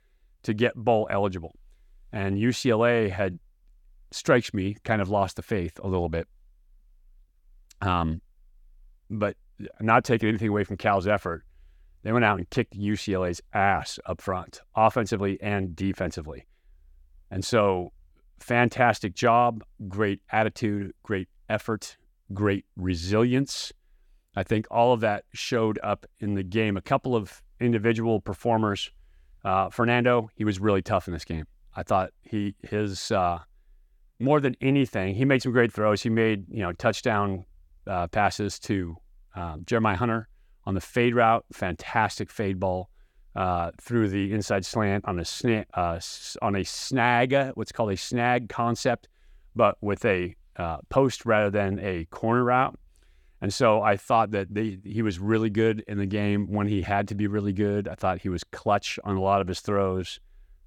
to get bowl eligible. And UCLA had, strikes me, kind of lost the faith a little bit. Um, but not taking anything away from Cal's effort. They went out and kicked UCLA's ass up front, offensively and defensively. And so fantastic job, great attitude, great effort great resilience i think all of that showed up in the game a couple of individual performers uh, fernando he was really tough in this game i thought he his uh, more than anything he made some great throws he made you know touchdown uh, passes to uh, jeremiah hunter on the fade route fantastic fade ball uh, through the inside slant on a snag uh, s- on a snag what's called a snag concept but with a uh, post rather than a corner route, and so I thought that they, he was really good in the game when he had to be really good. I thought he was clutch on a lot of his throws,